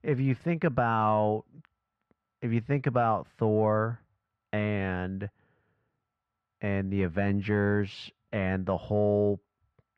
if you think about if you think about Thor and and the Avengers and the whole